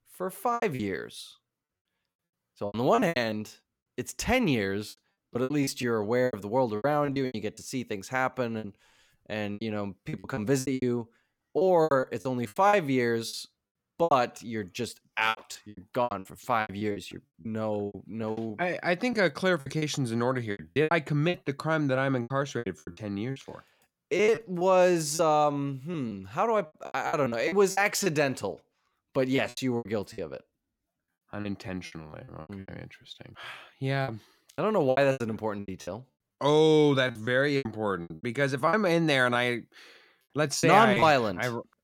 for 5 years so on the one hand it's 10 years but at least you're aware of the world around you and you get to see things happen and and you know people come visit you or it's only five years but you're just out you're gone for five years you no no I, I think a clarifications in order here did I commit the crime that I'm incarcerated for 10 years for? it was um hmm how do I I, I don't know it was accidental but yes you were guilty of it unintentionally okay mm. interesting yeah I don't know why that's an important detail. Oh, that's very important because if I'm in there and I let's say Nonviolent. I,